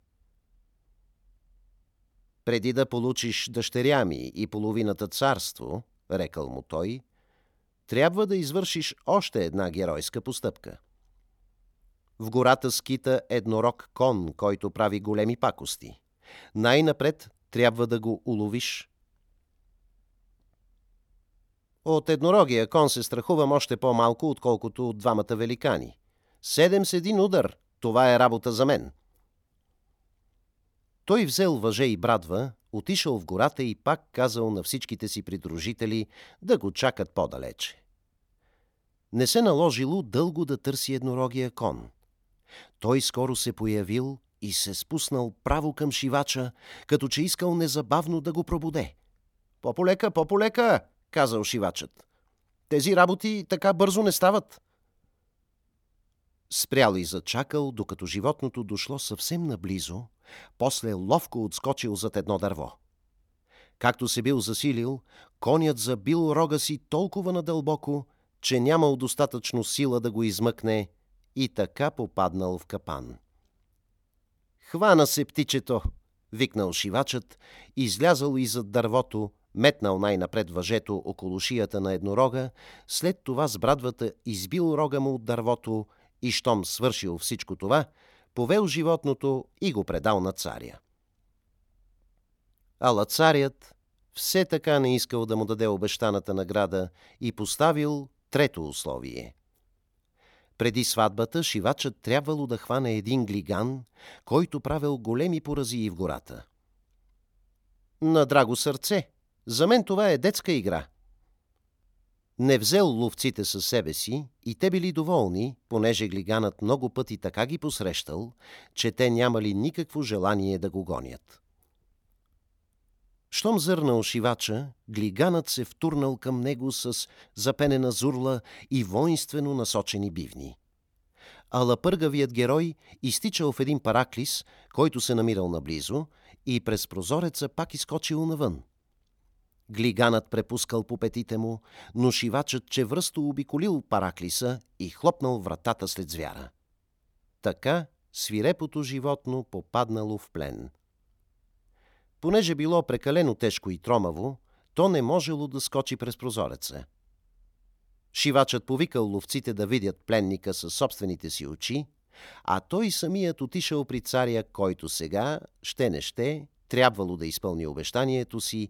«Преди да получиш дъщеря ми и половината царство», рекал му той, «трябва да извършиш още една геройска постъпка». В гората скита еднорог кон, който прави големи пакости. Най-напред трябва да го уловиш. От еднорогия кон се страхувам още по-малко, отколкото от двамата великани. Седем с един удар това е работа за мен. Той взел въже и брадва, отишъл в гората и пак казал на всичките си придружители да го чакат по-далеч. Не се наложило дълго да търси еднорогия кон. Той скоро се появил и се спуснал право към шивача, като че искал незабавно да го пробуде. «По-полека, по-полека!» – казал шивачът. «Тези работи така бързо не стават!» Спрял и зачакал, докато животното дошло съвсем наблизо, после ловко отскочил зад едно дърво. Както се бил засилил, конят забил рога си толкова надълбоко, че нямал достатъчно сила да го измъкне – и така попаднал в капан. Хвана се птичето, викнал шивачът, излязъл и зад дървото, метнал най-напред въжето около шията на еднорога, след това с брадвата избил рога му от дървото и, щом свършил всичко това, повел животното и го предал на царя. Ала царят все така не искал да му даде обещаната награда и поставил трето условие. Преди сватбата шивачът трябвало да хване един глиган, който правил големи поразии в гората. На драго сърце, за мен това е детска игра. Не взел ловците със себе си и те били доволни, понеже глиганът много пъти така ги посрещал, че те нямали никакво желание да го гонят. Щом зърна ошивача, глиганът се втурнал към него с запенена зурла и воинствено насочени бивни. Алъпъргавият герой изтичал в един параклис, който се намирал наблизо и през прозореца пак изкочил навън. Глиганът препускал по петите му, но шивачът чевръсто обиколил параклиса и хлопнал вратата след звяра. Така, свирепото животно попаднало в плен. Понеже било прекалено тежко и тромаво, то не можело да скочи през прозореца. Шивачът повикал ловците да видят пленника със собствените си очи, а той самият отишъл при царя, който сега, ще не ще, трябвало да изпълни обещанието си